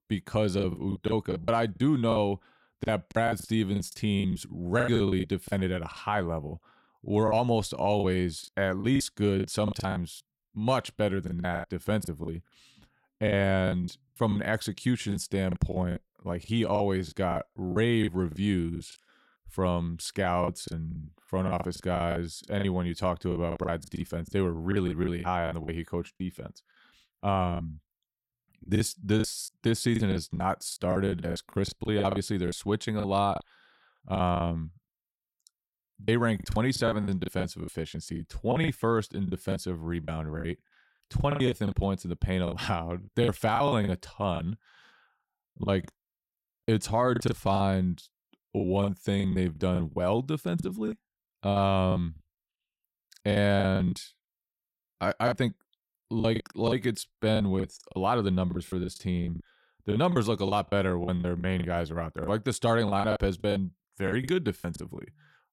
because of Udoka, but I do know that Brad Stevens teams regularly defended at a high level were almost always at least good, sometimes much better than that defensively. And from an execution standpoint, like he always got rave reviews from scouts and front office guys, anyone you talk to about Brad's defense, they were really really high on the way he coached defense. Um this this this season has not started as crisply. Obviously they're switching a lot. Um They rank 27th in defensive efficiency, 21st in defensive rebound rate, 20th in points of the paint allowed. They're fouling a ton. Like it's hard to find one thing they've done well defensively. Um, And I, I think, like like it's been with a lot of the numbers for this team, the numbers look a lot better when their main guys are out there. Like the starting lineup has been very good defensively.